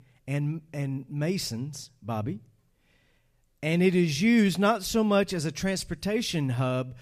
and Masons, Bobby, and it is used not so much as a transportation hub,